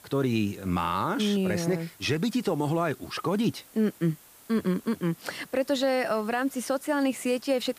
ktorý máš, Je. presne, že by ti to mohlo aj uškodiť? Mm-mm. Mm, mm, mm, mm. Pretože v rámci sociálnych sietí